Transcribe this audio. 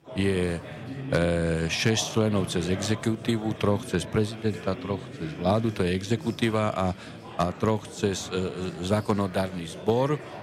je šesť členov cez exekutívu, troch cez prezidenta, troch cez vládu, to je exekutíva a, a troch cez zákonodárny zbor,